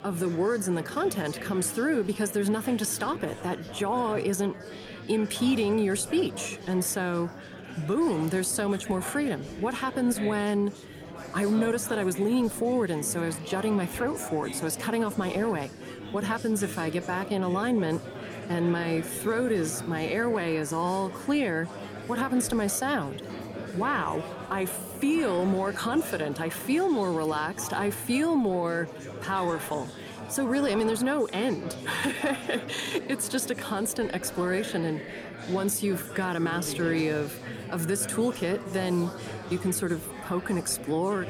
of the words and the content comes through because there's nothing to stop it. That jaw isn't impeding your speech. And so, boom, there's so much more freedom. What happens when? I noticed that I was leaning forward and so I was jutting my throat forward. So I was cutting off my airway. What happens if I get back in alignment and my throat is, my airway is all clear? What happens to my sound? Wow. I feel more confident. I feel more relaxed. I feel more powerful so really i mean there's no end it's just a constant exploration and once you've got a mastery of of this toolkit then you can sort of poke and explore